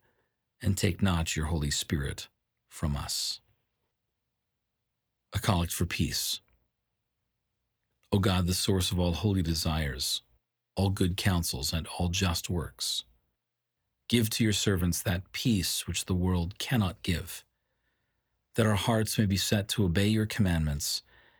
and take not your holy spirit from us a college for peace o god the source of all holy desires all good counsels and all just works give to your servants that peace which the world cannot give that our hearts may be set to obey your commandments